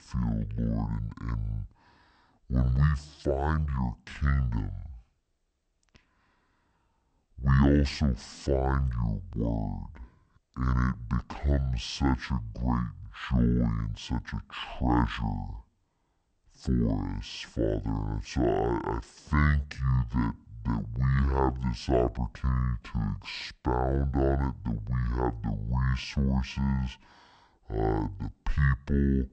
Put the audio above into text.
field, Lord. And, and when we find your kingdom, we also find your word, and it becomes such a great joy and such a treasure for us, Father. And so I, I thank you that that we have this opportunity to expound on it, that we have the resources, uh, the people,